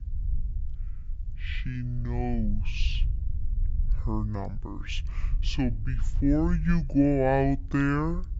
she knows her numbers. So before you go out there